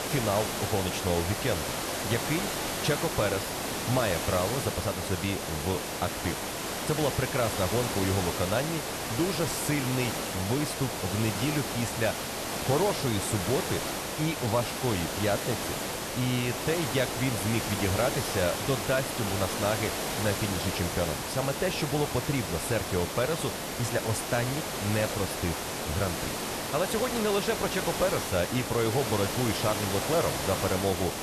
фінал гоночного вікенду, який Чеко Перес має право записати собі в актив. Це була прекрасна гонка у його виконанні, дуже сильний виступ в неділю після хорошої суботи і важкої п'ятниці. І те, як він зміг відігратися, додасть йому наснаги на фініші чемпіонату, саме те, що було потрібно Серхіо Пересу після останніх непростих гран-при. Але сьогодні не лише про Чеко Переса і про його боротьбу із Шарлем Леклером за перемогу